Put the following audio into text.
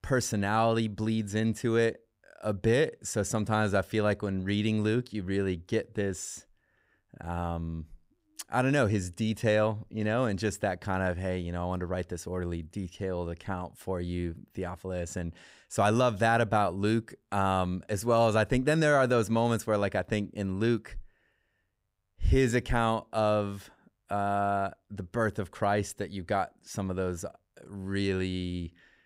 personality bleeds into it a bit, so sometimes I feel like when reading Luke, you really get this um, I don't know his detail, you know, and just that kind of, hey, you know, I want to write this orderly detailed account for you, Theophilus, and so I love that about Luke, um as well as I think then there are those moments where like I think in Luke, his account of... Uh, The birth of Christ, that you've got some of those really,